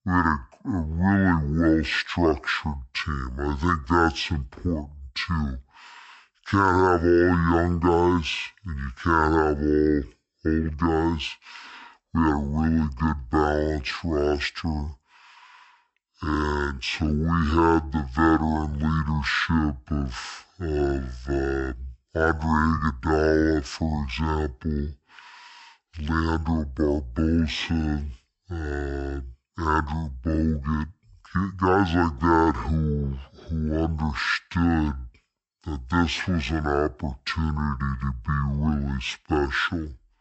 we had a, a really well structured team. I think that's important too. You can't have all young guys, and you can't have all old guys. We had a really good balance roster, and so we had the veteran leadership of of uh, Andre Iguodala, for example, Leandro Barbosa, uh, Andrew Bogat, guys like that, who who understood that this was an opportunity to be really special.